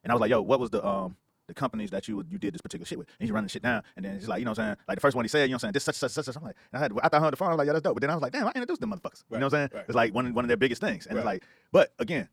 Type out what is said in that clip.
And I was like, "Yo, what was the um, the companies that you you did this particular shit with?" And he's running the shit down. And then he's just like, "You know what I'm saying?" Like the first one he said, "You know what I'm saying?" This such such such such. I'm like, and I had to, after I hung the phone, I was like, "Yo, that's dope." But then I was like, "Damn, I introduced them motherfuckers." Right. You know what I'm saying? Right. It's like one of, one of their biggest things. And yeah. it's like, but again,